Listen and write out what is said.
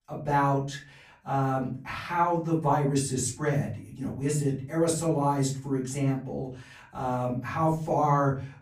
about um, how the virus is spread. You know, is it aerosolized, for example? Um, how far